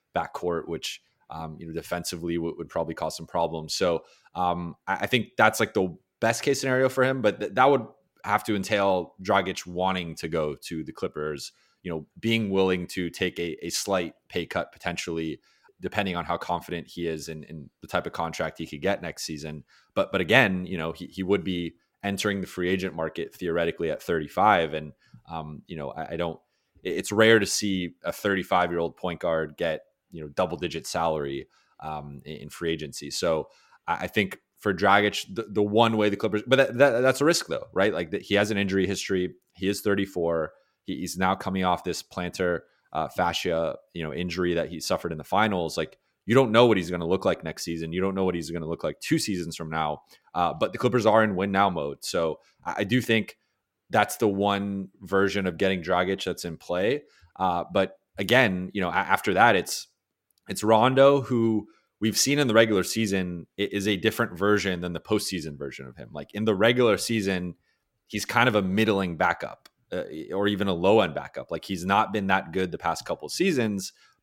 backcourt, which um, you know, defensively would, would probably cause some problems. So um, I, I think that's like the best case scenario for him, but th- that would have to entail Dragic wanting to go to the Clippers, you know, being willing to take a, a slight pay cut potentially, depending on how confident he is in, in the type of contract he could get next season but, but again, you know, he, he, would be entering the free agent market theoretically at 35. And, um, you know, I, I don't, it's rare to see a 35 year old point guard get, you know, double digit salary, um, in free agency. So I think for Dragic, the, the one way the Clippers, but that, that, that's a risk though, right? Like the, he has an injury history. He is 34. He's now coming off this planter, uh, fascia, you know, injury that he suffered in the finals. Like, you don't know what he's going to look like next season. You don't know what he's going to look like two seasons from now. Uh, but the Clippers are in win now mode, so I do think that's the one version of getting Dragic that's in play. Uh, but again, you know, after that, it's it's Rondo who we've seen in the regular season is a different version than the postseason version of him. Like in the regular season, he's kind of a middling backup uh, or even a low end backup. Like he's not been that good the past couple of seasons.